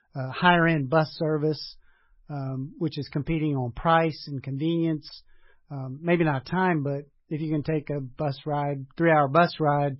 uh, higher end bus service, um, which is competing on price and convenience. Um, maybe not time, but if you can take a bus ride, three hour bus ride,